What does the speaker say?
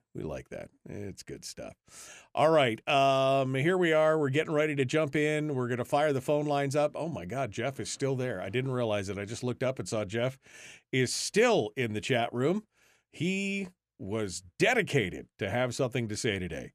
we like that it's good stuff all right um, here we are we're getting ready to jump in we're going to fire the phone lines up oh my god jeff is still there i didn't realize it i just looked up and saw jeff is still in the chat room he was dedicated to have something to say today.